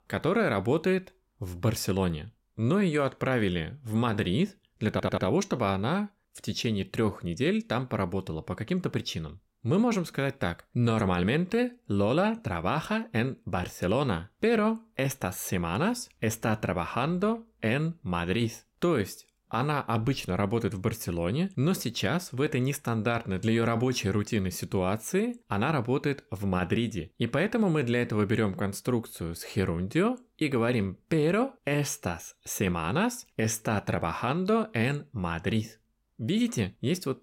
которая работает в Барселоне. Но ее отправили в Мадрид для того, чтобы она в течение трех недель там поработала по каким-то причинам. Мы можем сказать так. Normalmente Lola trabaja en Barcelona, pero estas semanas está trabajando en Madrid. То есть она обычно работает в Барселоне, но сейчас в этой нестандартной для ее рабочей рутины ситуации она работает в Мадриде. И поэтому мы для этого берем конструкцию с Херундио и говорим «Pero estas semanas está trabajando en Madrid». Видите, есть вот